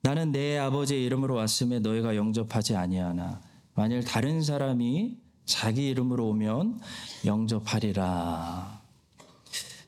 나는 내 아버지의 이름으로 왔음에 너희가 영접하지 아니하나. 만일 다른 사람이 자기 이름으로 오면 영접하리라.